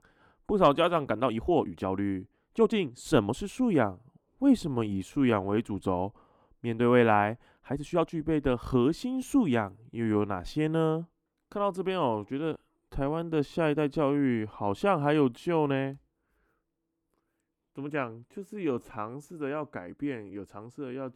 。不少家长感到疑惑与焦虑，究竟什么是素养？为什么以素养为主轴？面对未来，孩子需要具备的核心素养又有哪些呢？看到这边哦，觉得台湾的下一代教育好像还有救呢。怎么讲？就是有尝试着要改变，有尝试着要